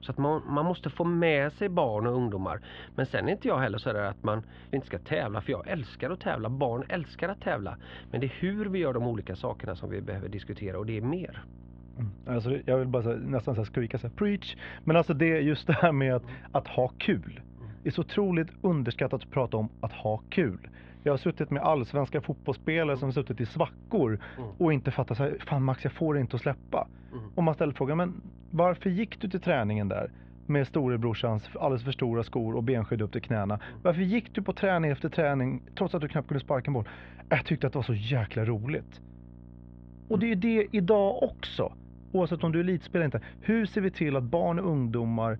Så att man, man måste få med sig barn och ungdomar. Men sen är inte jag heller sådär att man vi inte ska tävla för jag älskar att tävla. Barn älskar att tävla. Men det är hur vi gör de olika sakerna som vi behöver diskutera och det är mer. Mm. Alltså det, jag vill bara så här, nästan så här, skrika så här, “preach”. Men alltså det, just det här med att, mm. att ha kul. Det mm. är så otroligt underskattat att prata om att ha kul. Jag har suttit med svenska fotbollsspelare mm. som har suttit i svackor mm. och inte fattat, så här, fan Max, jag får det inte att släppa. Om mm. man ställer frågan, men varför gick du till träningen där? Med storebrorsans alldeles för stora skor och benskydd upp till knäna. Mm. Varför gick du på träning efter träning, trots att du knappt kunde sparka en boll? Jag tyckte att det var så jäkla roligt. Mm. Och det är ju det idag också. Oavsett om du är elitspelare eller inte, hur ser vi till att barn och ungdomar,